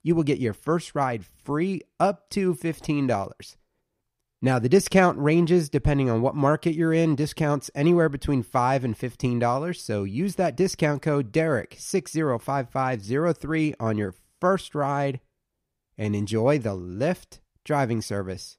you will get your first ride free up to $15 now the discount ranges depending on what market you're in discounts anywhere between five and fifteen dollars so use that discount code derek six zero five five zero three on your first ride and enjoy the lyft driving service.